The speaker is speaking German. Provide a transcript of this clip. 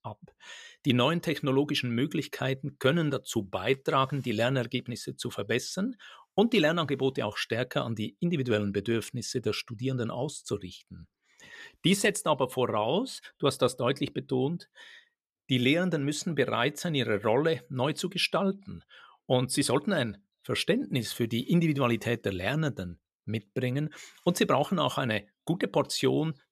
ab. Die neuen technologischen Möglichkeiten können dazu beitragen, die Lernergebnisse zu verbessern und die Lernangebote auch stärker an die individuellen Bedürfnisse der Studierenden auszurichten. Dies setzt aber voraus, du hast das deutlich betont, die Lehrenden müssen bereit sein, ihre Rolle neu zu gestalten. Und sie sollten ein Verständnis für die Individualität der Lernenden mitbringen. Und sie brauchen auch eine gute Portion